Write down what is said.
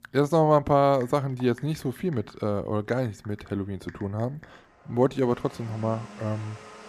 jetzt noch mal ein paar Sachen, die jetzt nicht so viel mit äh, oder gar nichts mit Halloween zu tun haben, wollte ich aber trotzdem noch mal ähm,